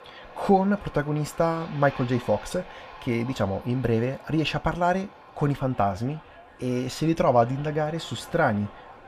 con protagonista Michael J. Fox che diciamo in breve riesce a parlare con i fantasmi e si ritrova ad indagare su strani